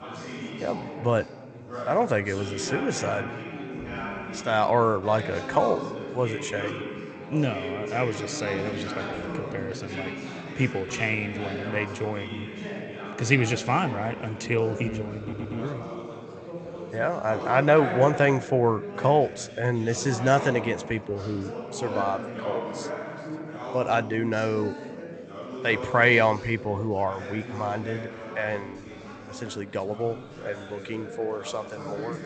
Yeah, but I don't think it was a suicide style or like a cult, was it, Shane? No, I, I was just saying it was just like a comparison. Like people change when they join, because he was just fine, right? Until he mm-hmm. joined the group. Yeah, I, I know one thing for cults, and this is nothing against people who survive cults. But I do know they prey on people who are weak minded and essentially gullible and looking for something more